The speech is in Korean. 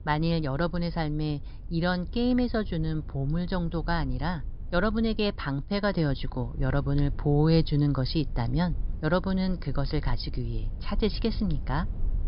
만일 여러분의 삶에 이런 게임에서 주는 보물 정도가 아니라, 여러분에게 방패가 되어주고 여러분을 보호해주는 것이 있다면 여러분은 그것을 가지기 위해 찾으시겠습니까?